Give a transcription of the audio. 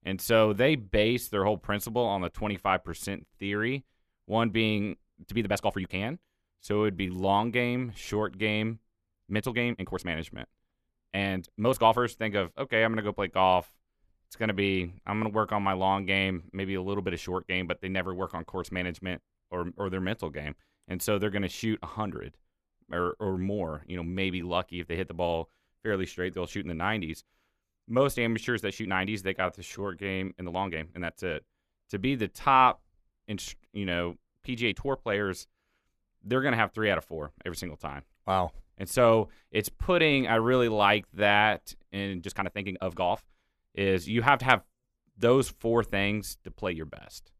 and so they base their whole principle on the 25% theory one being to be the best golfer you can so it would be long game short game mental game and course management and most golfers think of okay i'm gonna go play golf it's gonna be i'm gonna work on my long game maybe a little bit of short game but they never work on course management or, or their mental game and so they're gonna shoot 100 or, or more you know maybe lucky if they hit the ball fairly straight they'll shoot in the 90s most amateurs that shoot 90s, they got the short game and the long game, and that's it. To be the top, you know, PGA Tour players, they're going to have three out of four every single time. Wow! And so it's putting. I really like that, and just kind of thinking of golf is you have to have those four things to play your best.